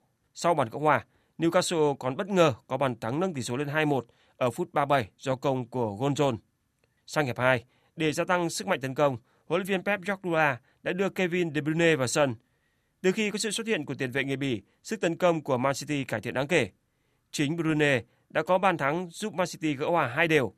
Sau bàn cộng hòa, Newcastle còn bất ngờ có bàn thắng nâng tỷ số lên 2-1 ở phút 37 do công của Gonzon. Sang hiệp 2, để gia tăng sức mạnh tấn công, huấn luyện viên Pep Guardiola đã đưa Kevin De Bruyne vào sân từ khi có sự xuất hiện của tiền vệ người Bỉ, sức tấn công của Man City cải thiện đáng kể. Chính Brune đã có bàn thắng giúp Man City gỡ hòa hai đều.